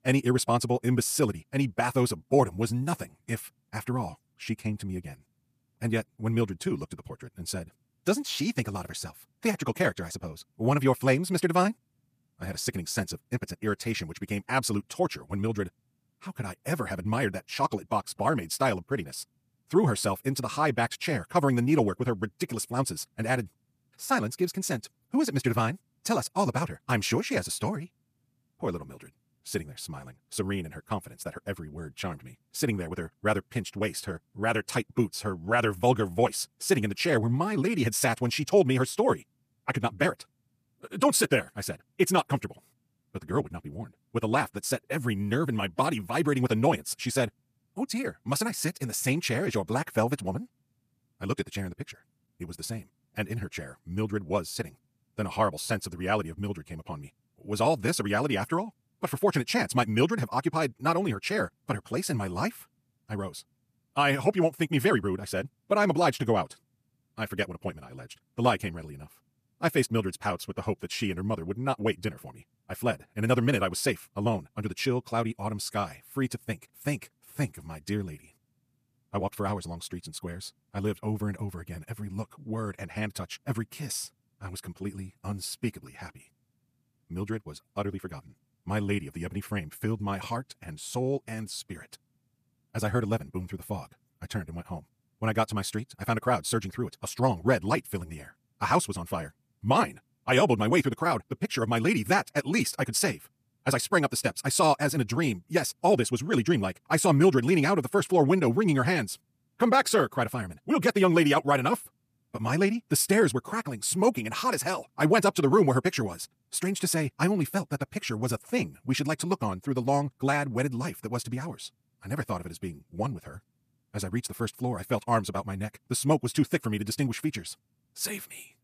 any irresponsible imbecility any bathos of boredom was nothing if after all she came to me again and yet when mildred too looked at the portrait and said doesn't she think a lot of herself theatrical character i suppose one of your flames mister divine. i had a sickening sense of impotent irritation which became absolute torture when mildred. How could I ever have admired that chocolate-box barmaid style of prettiness threw herself into the high-backed chair covering the needlework with her ridiculous flounces and added silence gives consent who is it mr divine tell us all about her i'm sure she has a story poor little mildred sitting there smiling serene in her confidence that her every word charmed me sitting there with her Rather pinched waist, her rather tight boots, her rather vulgar voice, sitting in the chair where my lady had sat when she told me her story. I could not bear it. Don't sit there, I said. It's not comfortable. But the girl would not be warned. With a laugh that set every nerve in my body vibrating with annoyance, she said, Oh, dear. Mustn't I sit in the same chair as your black velvet woman? I looked at the chair in the picture. It was the same, and in her chair Mildred was sitting. Then a horrible sense of the reality of Mildred came upon me. Was all this a reality after all? But for fortunate chance, might Mildred have occupied not only her chair, but her place in my life? I rose. I hope you won't think me very rude, I said. But I am obliged to go out. I forget what appointment I alleged. The lie came readily enough. I faced Mildred's pouts with the hope that she and her mother would not wait dinner for me. I fled, and another minute I was safe, alone, under the chill, cloudy autumn sky, free to think. Think, think of my dear lady. I walked for hours along streets and squares. I lived over and over again, every look, word, and hand touch, every kiss. I was completely, unspeakably happy. Mildred was utterly forgotten. My lady of the ebony frame filled my heart and soul and spirit. As I heard eleven boom through the fog, I turned and went home. When I got to my street, I found a crowd surging through it, a strong red light filling the air. A house was on fire. Mine! I elbowed my way through the crowd, the picture of my lady, that, at least, I could save. As I sprang up the steps, I saw, as in a dream yes, all this was really dreamlike I saw Mildred leaning out of the first floor window, wringing her hands. Come back, sir, cried a fireman. We'll get the young lady out right enough. But my lady? The stairs were crackling, smoking, and hot as hell. I went up to the room where her picture was. Strange to say, I only felt that the picture was a thing we should like to look on through the long, glad, wedded life that was to be ours. I never thought of it as being one with her. As I reached the first floor, I felt arms about my neck. The smoke was too thick for me to distinguish features. Save me,